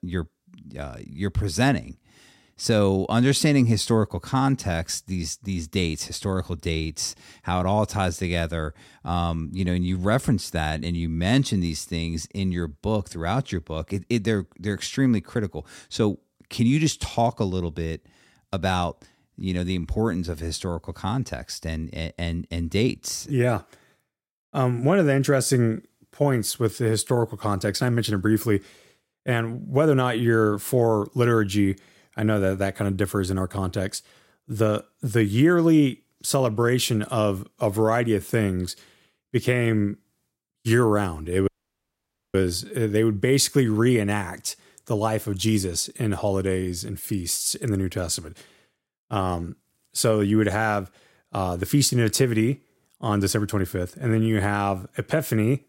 you're uh, you're presenting. So, understanding historical context these these dates, historical dates, how it all ties together. Um, you know, and you reference that, and you mention these things in your book throughout your book. It, it, they're they're extremely critical. So. Can you just talk a little bit about you know the importance of historical context and and, and dates? Yeah, um, one of the interesting points with the historical context—I mentioned it briefly—and whether or not you're for liturgy, I know that that kind of differs in our context. The the yearly celebration of a variety of things became year round. It was they would basically reenact. The life of Jesus in holidays and feasts in the New Testament. Um, so you would have uh, the Feast of Nativity on December 25th, and then you have